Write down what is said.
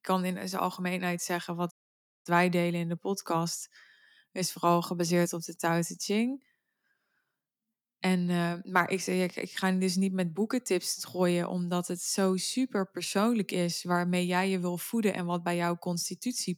kan in zijn algemeenheid zeggen wat wij delen in de podcast. Is vooral gebaseerd op de Tao Te Ching. En, uh, maar ik, ik, ik ga je dus niet met boekentips gooien. Omdat het zo super persoonlijk is. Waarmee jij je wil voeden. En wat bij jouw constitutie